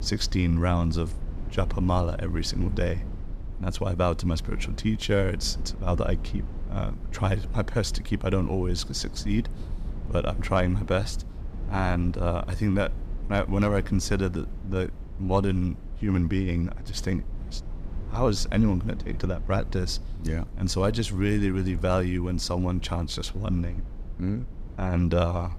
16 rounds of japamala every single day and that's why i vow to my spiritual teacher it's, it's a vow that i keep uh, try my best to keep i don't always succeed but i'm trying my best and uh, i think that when I, whenever i consider the, the modern human being i just think how is anyone gonna to take to that practice? Yeah. And so I just really, really value when someone chants just one name. Mm. And uh